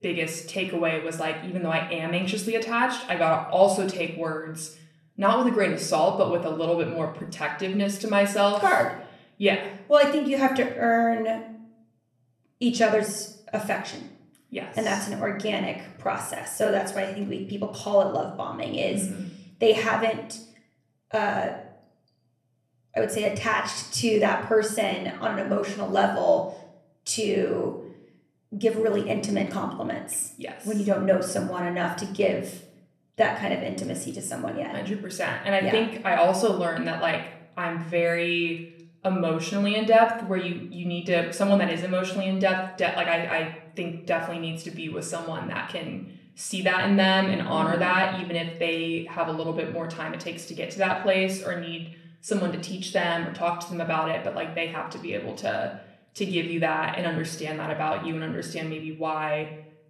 biggest takeaway was like, even though I am anxiously attached, I gotta also take words. Not with a grain of salt, but with a little bit more protectiveness to myself. Guard, yeah. Well, I think you have to earn each other's affection. Yes, and that's an organic process. So that's why I think we, people call it love bombing is mm-hmm. they haven't, uh, I would say, attached to that person on an emotional level to give really intimate compliments. Yes, when you don't know someone enough to give that kind of intimacy to someone yet. 100%. And I yeah. think I also learned that like I'm very emotionally in depth where you you need to someone that is emotionally in depth de- like I I think definitely needs to be with someone that can see that in them and honor mm. that even if they have a little bit more time it takes to get to that place or need someone to teach them or talk to them about it but like they have to be able to to give you that and understand that about you and understand maybe why